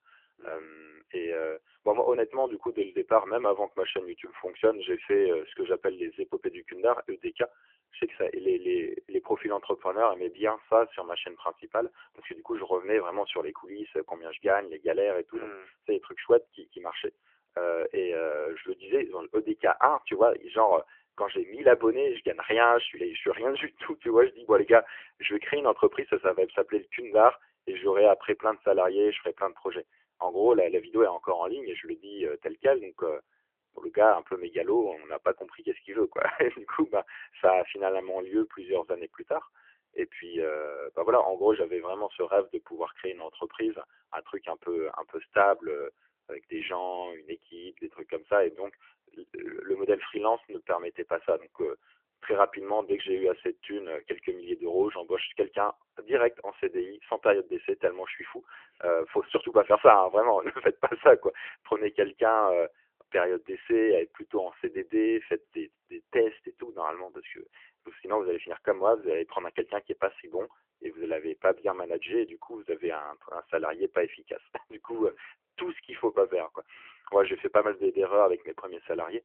Mmh. Euh, et euh, bon moi honnêtement du coup dès le départ même avant que ma chaîne Youtube fonctionne j'ai fait euh, ce que j'appelle les épopées du Kundar EDK je sais que ça les, les, les profils entrepreneurs aimaient bien ça sur ma chaîne principale parce que du coup je revenais vraiment sur les coulisses euh, combien je gagne les galères et tout mmh. donc tu sais les trucs chouettes qui, qui marchaient euh, et euh, je le disais EDK 1 tu vois genre quand j'ai 1000 abonnés je gagne rien je suis, je suis rien du tout tu vois je dis bon les gars je vais créer une entreprise ça, ça va s'appeler le Kundar et j'aurai après plein de salariés je ferai plein de projets en gros, la, la vidéo est encore en ligne et je le dis tel quel. Donc, euh, bon, le gars, un peu mégalo, on n'a pas compris qu'est-ce qu'il veut, quoi. Et du coup, bah, ça a finalement lieu plusieurs années plus tard. Et puis, euh, bah voilà, en gros, j'avais vraiment ce rêve de pouvoir créer une entreprise, un truc un peu, un peu stable avec des gens, une équipe, des trucs comme ça. Et donc, le modèle freelance ne permettait pas ça. Donc, euh, très rapidement dès que j'ai eu assez de thunes quelques milliers d'euros j'embauche quelqu'un direct en CDI sans période d'essai tellement je suis fou, euh, faut surtout pas faire ça hein, vraiment ne faites pas ça quoi, prenez quelqu'un euh, période d'essai et plutôt en CDD, faites des, des tests et tout normalement parce que sinon vous allez finir comme moi, vous allez prendre un quelqu'un qui est pas si bon et vous l'avez pas bien managé et du coup vous avez un, un salarié pas efficace, du coup mmh. euh, tout ce qu'il faut pas faire quoi, moi j'ai fait pas mal d'erreurs avec mes premiers